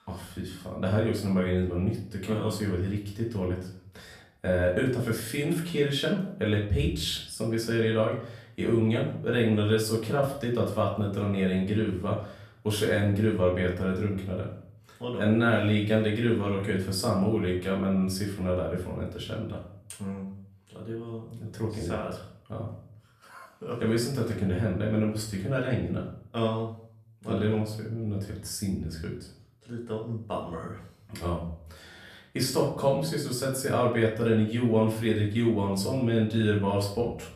Ja, oh, fy fan. Det här är ju också när margarinet var nytt. Det måste mm. ju ha varit riktigt dåligt. Utanför Fünfkirchen, eller Peach som vi säger idag, i Ungern regnade det så kraftigt att vattnet drar ner i en gruva och 21 gruvarbetare drunknade. En närliggande gruva råkade ut för samma olycka men siffrorna därifrån är inte kända. Mm. Ja, det var tråkigt. Ja. Jag visste inte att det kunde hända, men det måste ju kunna regna. Ja. ja det ja, det var... måste ju vara helt sinnessjukt. Lite av en bummer. Ja. I Stockholm sysselsätter sig arbetaren Johan Fredrik Johansson med en dyrbar sport.